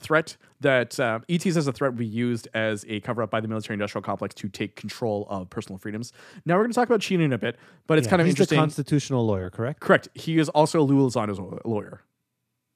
threat, that uh, ETs as a threat would be used as a cover-up by the military-industrial complex to take control of personal freedoms. Now we're going to talk about Sheehan in a bit, but it's yeah, kind of he's interesting. He's a constitutional lawyer, correct? Correct. He is also a on's lawyer.